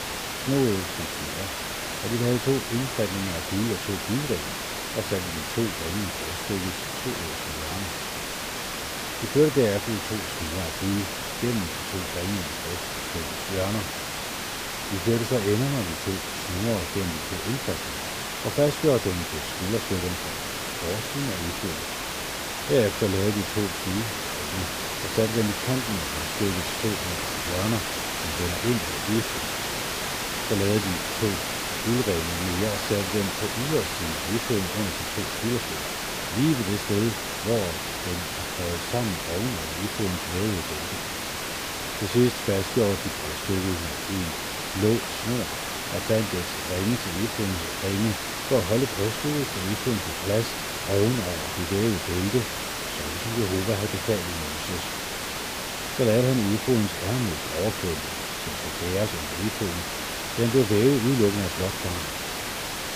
snoede som snore, og de lavede to indfatninger af guld og to guldringe, og satte de to ringe i bryststykkets to øverste hjørner. De førte derefter de to snore af guld, gennem de to ringe i bryststykkets hjørner. De førte så enderne af de to snurre gennem de to indfatninger og fastgjorde dem til skulderstykkerne på forsiden af ifoden. Derefter lavede de to guldringe og satte dem i kanten af bryststykkets to nederste hjørner, som vender ind mod ifoden. Så lavede de to guldringe mere og satte dem på ydersiden af efoden under de to skulderstykker, lige ved det sted, hvor den er fået sammen oven over efodens vævede bælte. Til sidst fastgjorde de bryststykket med en blå snor, der bandt et ringe til efodens ringe for at holde bryststykket på efoden på plads ovenover det vævede bælte, sådan som Jehova havde befalet Moses. Så lavede han efodens ærmløse overklædning, som skal bæres under efoden. Den blev vævet udelukkende af blåt garn.